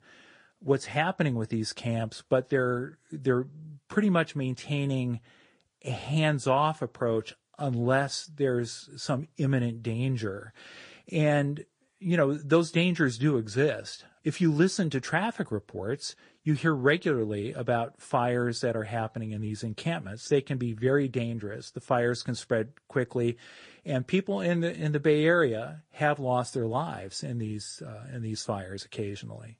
what's happening with these camps but they're they're pretty much maintaining a hands-off approach unless there's some imminent danger and you know those dangers do exist if you listen to traffic reports you hear regularly about fires that are happening in these encampments they can be very dangerous the fires can spread quickly and people in the in the bay area have lost their lives in these uh, in these fires occasionally